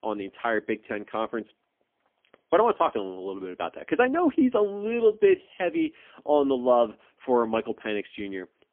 on the entire Big Ten conference. But I want to talk to him a little bit about that because I know he's a little bit heavy on the love for Michael Penix Jr.